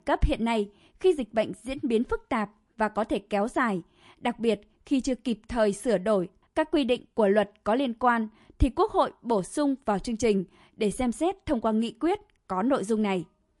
cấp hiện nay, khi dịch bệnh diễn biến phức tạp, và có thể kéo dài, đặc biệt khi chưa kịp thời sửa đổi các quy định của luật có liên quan thì Quốc hội bổ sung vào chương trình để xem xét thông qua nghị quyết có nội dung này.